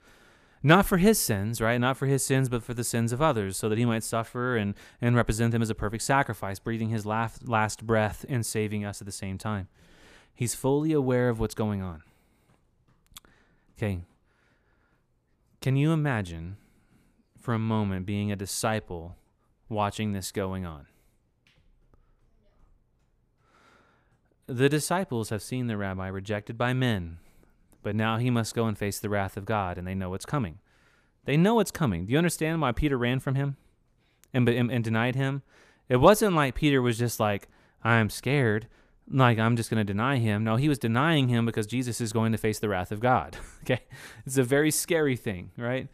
Not for his sins, right? Not for his sins, but for the sins of others, so that he might suffer and, and represent them as a perfect sacrifice, breathing his last, last breath and saving us at the same time. He's fully aware of what's going on. Okay, can you imagine for a moment being a disciple watching this going on? The disciples have seen the rabbi rejected by men, but now he must go and face the wrath of God and they know what's coming. They know what's coming. Do you understand why Peter ran from him and, and and denied him? It wasn't like Peter was just like, "I'm scared." Like I'm just gonna deny him, no, he was denying him because Jesus is going to face the wrath of God, okay? It's a very scary thing, right?